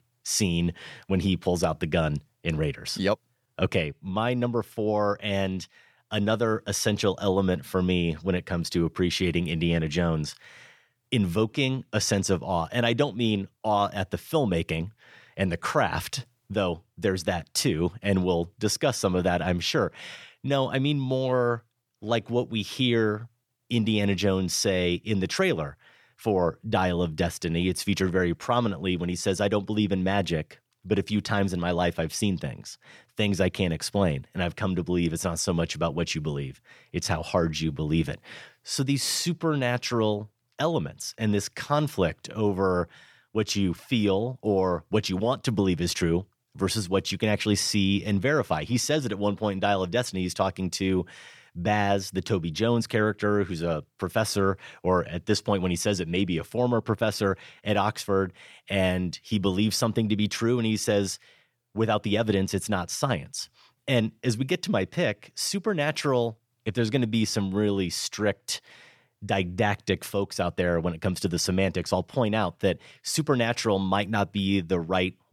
scene when he pulls out the gun in Raiders. Yep. Okay. My number four and. Another essential element for me when it comes to appreciating Indiana Jones, invoking a sense of awe. And I don't mean awe at the filmmaking and the craft, though there's that too, and we'll discuss some of that, I'm sure. No, I mean more like what we hear Indiana Jones say in the trailer for Dial of Destiny. It's featured very prominently when he says, I don't believe in magic. But a few times in my life, I've seen things, things I can't explain. And I've come to believe it's not so much about what you believe, it's how hard you believe it. So these supernatural elements and this conflict over what you feel or what you want to believe is true versus what you can actually see and verify. He says it at one point in Dial of Destiny, he's talking to baz the toby jones character who's a professor or at this point when he says it may be a former professor at oxford and he believes something to be true and he says without the evidence it's not science and as we get to my pick supernatural if there's going to be some really strict didactic folks out there when it comes to the semantics i'll point out that supernatural might not be the right